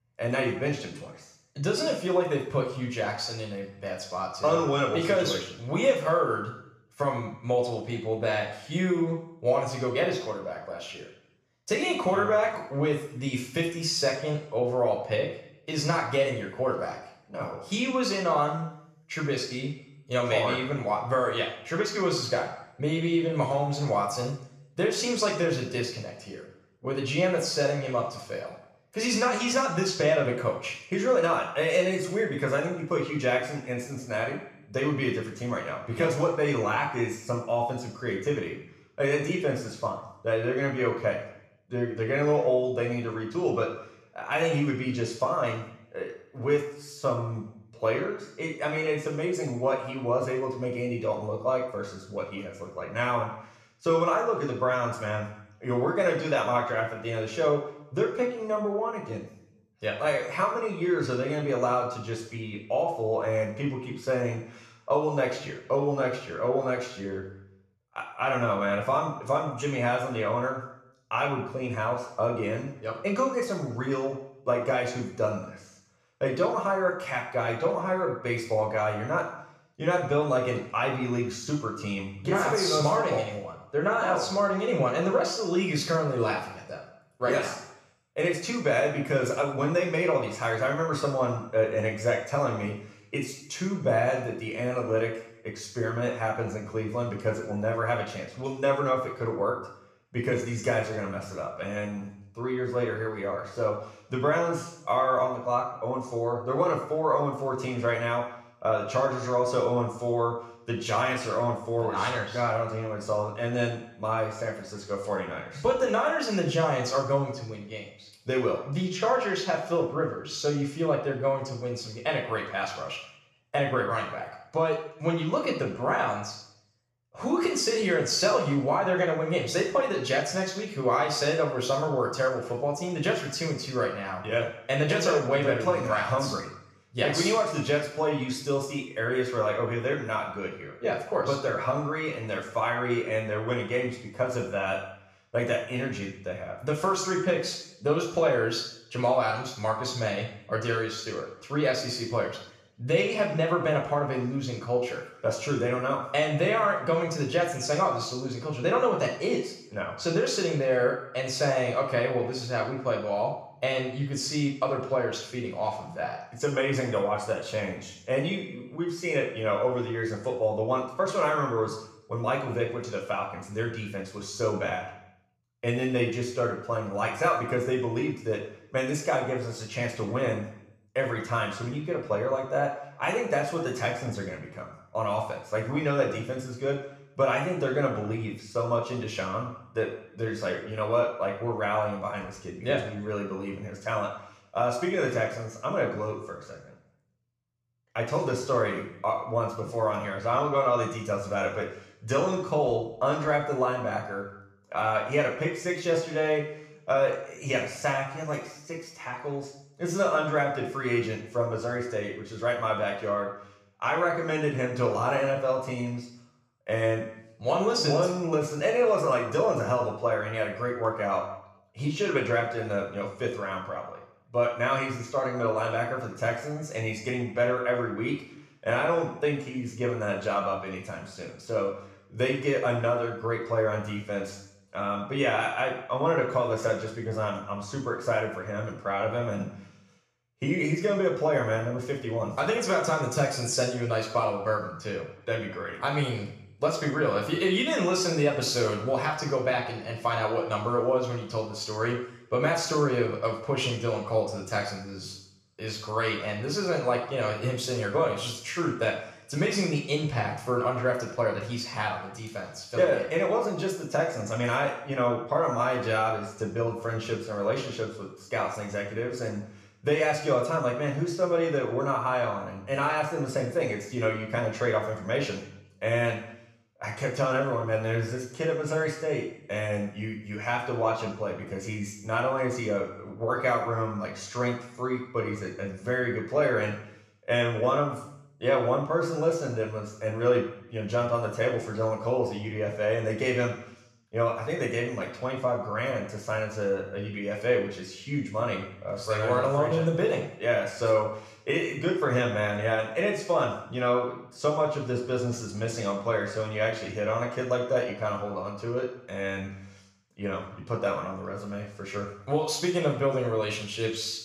And now you've benched him twice. Doesn't it feel like they've put Hugh Jackson in a bad spot too? Unwinnable because situation. We have heard from multiple people that Hugh wanted to go get his quarterback last year. Taking a quarterback yeah. with the 52nd overall pick. Is not getting your quarterback. No, he was in on Trubisky. You know, Hard. maybe even Wa- Ver Yeah, Trubisky was his guy. Maybe even Mahomes and Watson. There seems like there's a disconnect here with a GM that's setting him up to fail because he's not. He's not this bad of a coach. He's really not. And, and it's weird because I think if you put Hugh Jackson in Cincinnati, they would be a different team right now. Because yep. what they lack is some offensive creativity. Like, that defense is fine. They're going to be okay. They're they're getting a little old. They need to retool, but i think he would be just fine with some players it, i mean it's amazing what he was able to make andy dalton look like versus what he has looked like now and so when i look at the browns man you know, we're going to do that mock draft at the end of the show they're picking number one again yeah like how many years are they going to be allowed to just be awful and people keep saying oh well next year oh well next year oh well next year i, I don't know man if i'm if i'm jimmy haslam the owner I would clean house again. Yep. and go get some real like guys who've done this. Like, don't hire a cap guy. Don't hire a baseball guy. You're not you're not building like an Ivy League super team. They're not outsmarting anyone. They're not outsmarting no. anyone, and the rest of the league is currently laughing at them right yes. now. And it's too bad because I, when they made all these hires, I remember someone, uh, an exec, telling me it's too bad that the analytic experiment happens in Cleveland because it will never have a chance. We'll never know if it could have worked. Because these guys are going to mess it up. And three years later, here we are. So the Browns are on the clock, 0 4. They're one of four 0 4 teams right now. Uh, the Chargers are also 0 4. The Giants are 0 4. The which, Niners. God, I don't think anybody saw it. And then my San Francisco 49ers. But the Niners and the Giants are going to win games. They will. The Chargers have Philip Rivers. So you feel like they're going to win some and a great pass rush and a great running back. But when you look at the Browns, who can sit here and sell you why they're going to win games? They play the Jets next week, who I said over summer were a terrible football team. The Jets are two and two right now. Yeah. And the Jets and are way they're better playing than the are Hungry. Yes. Like when you watch the Jets play, you still see areas where, like, okay, they're not good here. Yeah, of course. But they're hungry and they're fiery and they're winning games because of that, like that energy that they have. The first three picks, those players, Jamal Adams, Marcus May, or Darius Stewart, three SEC players they have never been a part of a losing culture. That's true. They don't know. And they aren't going to the Jets and saying, "Oh, this is a losing culture." They don't know what that is. No. So they're sitting there and saying, "Okay, well, this is how we play ball." And you could see other players feeding off of that. It's amazing to watch that change. And you we've seen it, you know, over the years in football. The one first one I remember was when Michael Vick went to the Falcons. Their defense was so bad. And then they just started playing lights out because they believed that, man, this guy gives us a chance to win. Every time. So when you get a player like that, I think that's what the Texans are going to become on offense. Like, we know that defense is good, but I think they're going to believe so much in Deshaun that they're just like, you know what? Like, we're rallying behind this kid because yeah. we really believe in his talent. Uh Speaking of the Texans, I'm going to gloat for a second. I told this story uh, once before on here, so I won't go into all the details about it. But Dylan Cole, undrafted linebacker, uh he had a pick six yesterday. Uh He had a sack, he had like six tackles. This is an undrafted free agent from Missouri State, which is right in my backyard. I recommended him to a lot of NFL teams, and one listened. One listened, and it wasn't like Dylan's a hell of a player, and he had a great workout. He should have been drafted in the you know fifth round, probably. But now he's the starting middle linebacker for the Texans, and he's getting better every week. And I don't think he's giving that job up anytime soon. So they get another great player on defense. Um, but yeah, I I wanted to call this out just because I'm I'm super excited for him and proud of him and. He, he's going to be a player, man, number 51. I think it's about time the Texans send you a nice bottle of bourbon, too. That'd be great. I mean, let's be real. If you, if you didn't listen to the episode, we'll have to go back and, and find out what number it was when you told the story. But Matt's story of, of pushing Dylan Cole to the Texans is. Is great. And this isn't like, you know, him sitting here going, it's just the truth that it's amazing the impact for an undrafted player that he's had on the defense. Yeah. In. And it wasn't just the Texans. I mean, I, you know, part of my job is to build friendships and relationships with scouts and executives. And they ask you all the time, like, man, who's somebody that we're not high on? And, and I asked them the same thing. It's, you know, you kind of trade off information. And I kept telling everyone, man, there's this kid at Missouri State and you you have to watch him play because he's not only is he a workout room, like strength freak, but he's a, a very good player. And and one of yeah, one person listened and was and really you know jumped on the table for Dylan Coles at UDFA and they gave him. You know, I think they gave him like twenty five grand to sign as a, a UDFA, which is huge money. Uh, for they weren't alone in the bidding. Yeah, so it, good for him, man. Yeah, and and it's fun. You know, so much of this business is missing on players. So when you actually hit on a kid like that, you kind of hold on to it, and you know, you put that one on the resume for sure. Well, speaking of building relationships,